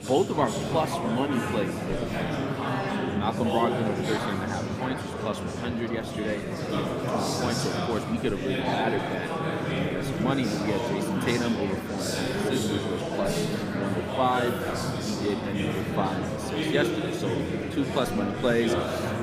both of our plus money plays were the ones that hit Malcolm Brogdon over 13 and a half points was plus 100 yesterday he ended with 20 points so of course we could have really laddered that and made us some money and we had Jason Tatum over four and a half assists which was plus 105 and he did end up with five assists yesterday so the two plus money plays